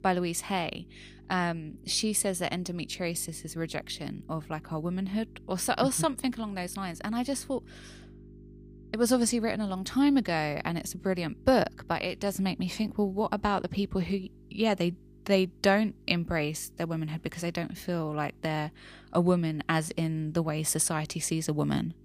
by Louise Hay. Um, she says that endometriosis is a rejection of like our womanhood, or so, or mm-hmm. something along those lines. And I just thought it was obviously written a long time ago, and it's a brilliant book. But it does make me think. Well, what about the people who? Yeah, they they don't embrace their womanhood because they don't feel like they're a woman, as in the way society sees a woman.